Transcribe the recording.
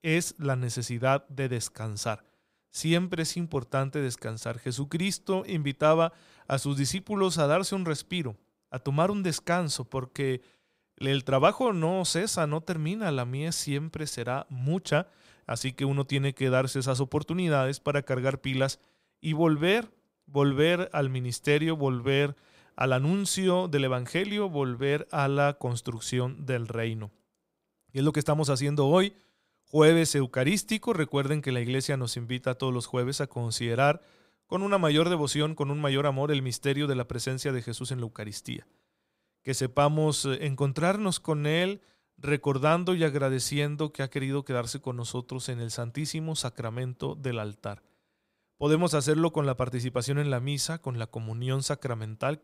es la necesidad de descansar. Siempre es importante descansar. Jesucristo invitaba a sus discípulos a darse un respiro, a tomar un descanso, porque el trabajo no cesa, no termina, la mía siempre será mucha, así que uno tiene que darse esas oportunidades para cargar pilas y volver. Volver al ministerio, volver al anuncio del Evangelio, volver a la construcción del reino. Y es lo que estamos haciendo hoy, jueves eucarístico. Recuerden que la iglesia nos invita a todos los jueves a considerar con una mayor devoción, con un mayor amor el misterio de la presencia de Jesús en la Eucaristía. Que sepamos encontrarnos con Él recordando y agradeciendo que ha querido quedarse con nosotros en el Santísimo Sacramento del altar. Podemos hacerlo con la participación en la misa, con la comunión sacramental,